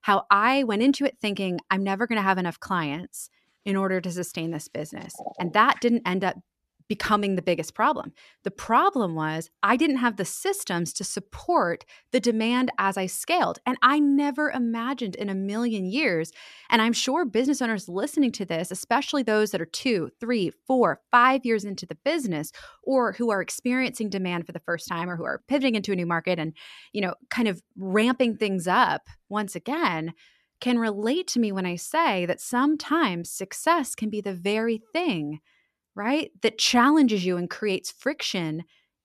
how I went into it thinking I'm never going to have enough clients in order to sustain this business. And that didn't end up becoming the biggest problem the problem was i didn't have the systems to support the demand as i scaled and i never imagined in a million years and i'm sure business owners listening to this especially those that are two three four five years into the business or who are experiencing demand for the first time or who are pivoting into a new market and you know kind of ramping things up once again can relate to me when i say that sometimes success can be the very thing right, that challenges you and creates friction.